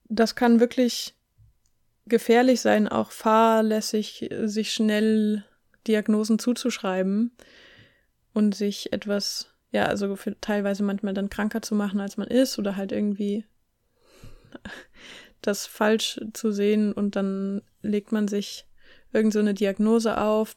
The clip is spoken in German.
das kann wirklich gefährlich sein, auch fahrlässig sich schnell Diagnosen zuzuschreiben und sich etwas, ja, also teilweise manchmal dann kranker zu machen, als man ist oder halt irgendwie... das falsch zu sehen und dann legt man sich irgendeine so Diagnose auf,